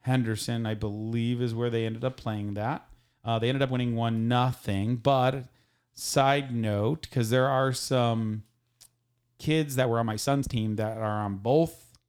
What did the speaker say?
Henderson, I believe, is where they ended up playing that. Uh, they ended up winning one nothing. But side note, because there are some kids that were on my son's team that are on both